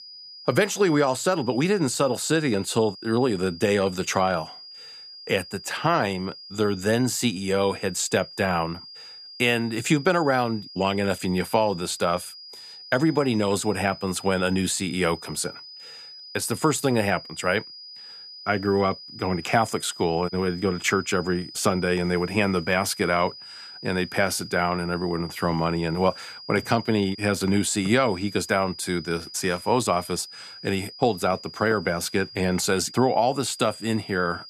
Eventually, we all settled, but we didn't settle City until really the day of the trial. At the time, their then CEO had stepped down. And if you've been around long enough and you follow this stuff, everybody knows what happens when a new CEO comes in. It's the first thing that happens, right? I grew up going to Catholic school and we'd go to church every Sunday and they would hand the basket out and they'd pass it down and everyone would throw money in. Well, when a company has a new CEO, he goes down to the CFO's office and he holds out the prayer basket and says, Throw all this stuff in here